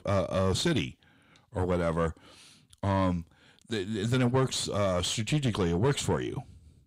a, a city or whatever, um th- th- then it works uh, strategically. It works for you,